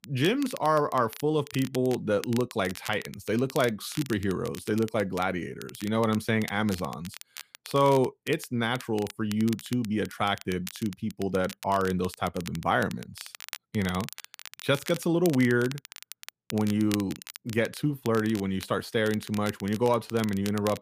Gyms are are full of people that look like titans. They look like superheroes. They look like gladiators. You know what I'm saying? Amazons. So, it's natural for you to be attracted to people that are in those type of environments, you know. Just gets a little weird when you get too flirty when you start staring too much when you go up to them and you